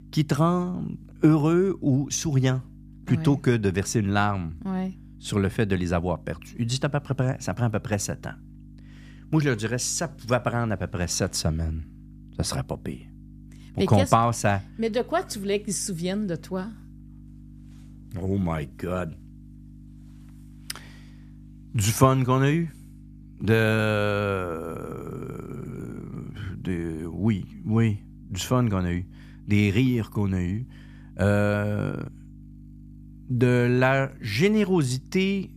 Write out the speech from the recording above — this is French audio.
Qui te rendent heureux ou souriant plutôt ouais. que de verser une larme ouais. sur le fait de les avoir perdus. Il dit ça prend à peu près ça prend à peu près sept ans. Moi, je leur dirais si ça pouvait prendre à peu près sept semaines, ça serait pas pire. À... Mais de quoi tu voulais qu'ils se souviennent de toi? Oh my God! Du C'est... fun qu'on a eu? De... de Oui, oui. Du fun qu'on a eu des rires qu'on a eus, euh, de la générosité